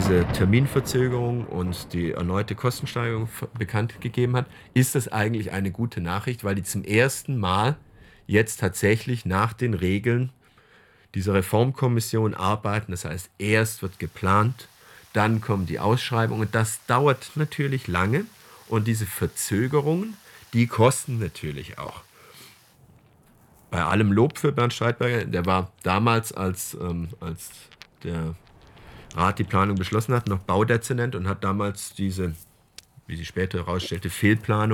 Terminverzögerung und die erneute Kostensteigerung bekannt gegeben hat, ist das eigentlich eine gute Nachricht, weil die zum ersten Mal jetzt tatsächlich nach den Regeln dieser Reformkommission arbeiten. Das heißt, erst wird geplant, dann kommen die Ausschreibungen. Das dauert natürlich lange und diese Verzögerungen, die kosten natürlich auch. Bei allem Lob für Bernd Streitberger, der war damals, als, ähm, als der Rat die Planung beschlossen hat, noch Baudezernent und hat damals diese, wie sie später herausstellte,